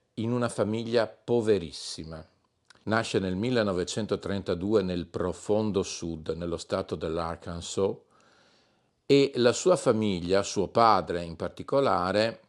in una famiglia poverissima. Nasce nel 1932 nel profondo sud, nello stato dell'Arkansas. E la sua famiglia, suo padre in particolare,